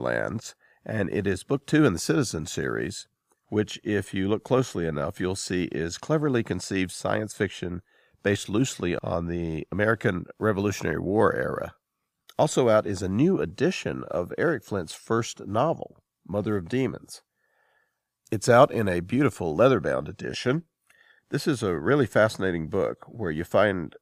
and it is book two in the Citizen series. Which, if you look closely enough, you'll see is cleverly conceived science fiction based loosely on the American Revolutionary War era. Also, out is a new edition of Eric Flint's first novel, Mother of Demons. It's out in a beautiful leather bound edition. This is a really fascinating book where you find